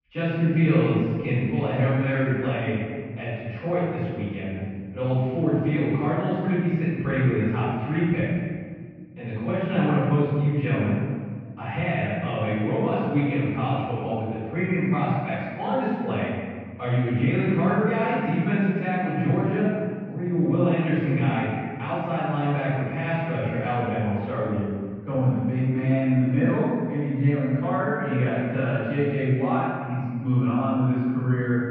Justin Fields can pull a Hail Mary play at Detroit this weekend at old Ford Field. Cardinals could be sitting pretty with a top three pick. And the question I want to pose to you, gentlemen. Ahead of a robust weekend of college football with the premium prospects on display. Are you a Jalen Carter guy, defensive tackle, Georgia, or are you a Will Anderson guy, outside linebacker, pass rusher, Alabama? I'll start with you. Going with the big man in the middle. Give me Jalen Carter. You got uh, JJ Watt. He's moving on with his career.